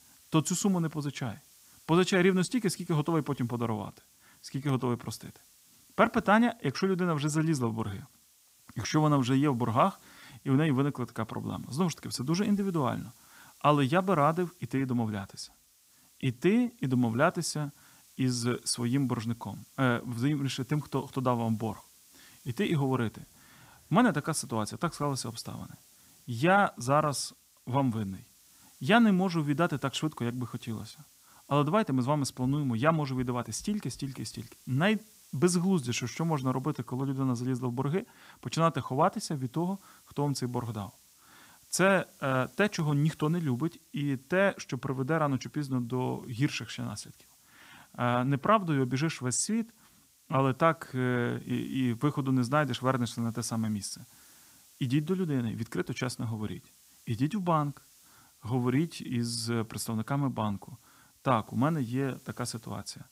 то цю суму не позичай. Позичай рівно стільки, скільки готовий потім подарувати, скільки готовий простити. Тепер питання: якщо людина вже залізла в борги. Якщо вона вже є в боргах і в неї виникла така проблема. Знову ж таки, це дуже індивідуально. Але я би радив іти і домовлятися. Іти і домовлятися із своїм боржником, тим, хто, хто дав вам борг. Іти і говорити: У мене така ситуація, так склалися обставини. Я зараз вам винний. Я не можу віддати так швидко, як би хотілося. Але давайте ми з вами сплануємо, я можу віддавати стільки, стільки, стільки. Безглуздя, що можна робити, коли людина залізла в борги, починати ховатися від того, хто вам цей борг дав. Це е, те, чого ніхто не любить, і те, що приведе рано чи пізно до гірших ще наслідків. Е, неправдою обіжиш весь світ, але так е, і, і виходу не знайдеш, вернешся на те саме місце. Ідіть до людини, відкрито, чесно говоріть. Ідіть в банк, говоріть із представниками банку. Так, у мене є така ситуація.